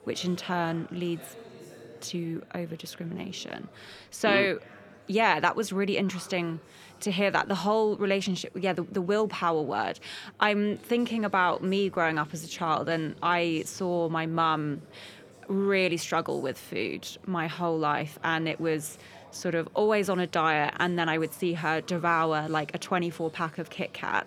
which in turn leads to over discrimination. So. Mm-hmm. Yeah, that was really interesting to hear that. The whole relationship, yeah, the, the willpower word. I'm thinking about me growing up as a child, and I saw my mum really struggle with food my whole life. And it was sort of always on a diet. And then I would see her devour like a 24 pack of Kit